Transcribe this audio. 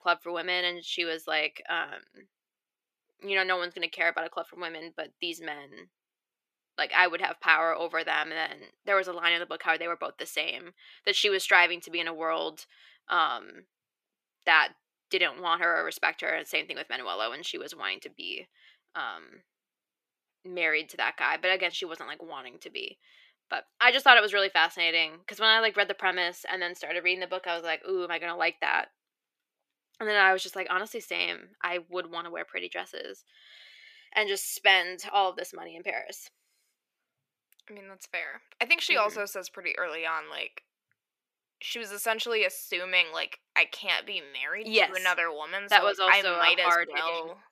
club for women and she was like um you know no one's gonna care about a club for women but these men like i would have power over them and then there was a line in the book how they were both the same that she was striving to be in a world um that didn't want her or respect her and same thing with manuela when she was wanting to be um married to that guy. But again, she wasn't like wanting to be. But I just thought it was really fascinating. Cause when I like read the premise and then started reading the book, I was like, oh am I gonna like that? And then I was just like honestly same. I would want to wear pretty dresses and just spend all of this money in Paris. I mean that's fair. I think she mm-hmm. also says pretty early on, like she was essentially assuming like I can't be married yes. to another woman. That so that was also like, I might as hard well...